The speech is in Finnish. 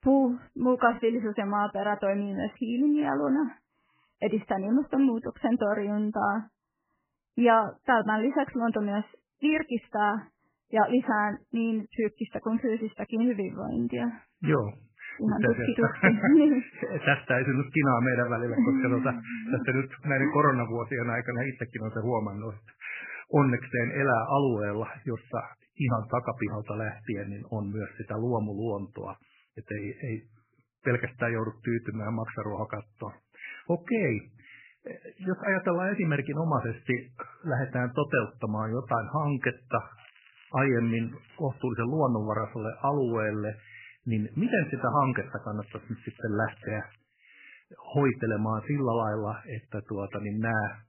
Puu, muu kasvillisuus ja maaperä toimii myös hiilinieluna, edistää ilmastonmuutoksen torjuntaa. Ja tämän lisäksi luonto myös virkistää ja lisää niin psyykkistä kuin fyysistäkin hyvinvointia. Joo, ihan itse asiassa tutkitusti. niin. tästä ei synny kinaa meidän välillä, koska tuota, tässä nyt näiden koronavuosien aikana itsekin on se huomannut, että onnekseen elää alueella, jossa ihan takapihalta lähtien niin on myös sitä luomuluontoa. Että ei, ei pelkästään joudu tyytymään maksaruohokattoon. Okei, jos ajatellaan esimerkinomaisesti, lähdetään toteuttamaan jotain hanketta aiemmin kohtuullisen luonnonvaraiselle alueelle, niin miten sitä hanketta kannattaisi nyt sitten lähteä hoitelemaan sillä lailla, että tuota, niin nämä